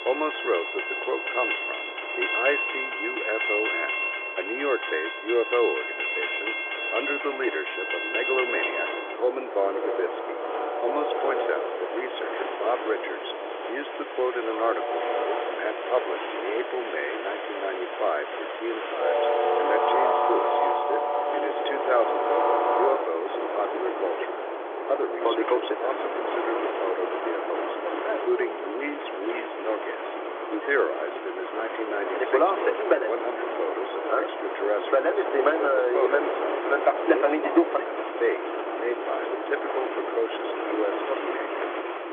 Almost wrote that the quote comes from the ICUFON, a New York-based UFO organization under the leadership of megalomaniac Coleman von Kavitsky. Almost points out that researcher Bob Richards used the quote in an article he wrote and had published in the April-May 1995 Fortean Times and that James Lewis used it in his 2000 book UFOs and Popular Culture. Other researchers also considered the photo to be a hoax, Including Luis Ruiz Nogues, who theorized in his 1996 book, 100 Photos of Extraterrestrials, that the photo was of a little model and a fake made by the typical precocious U.S. teenager.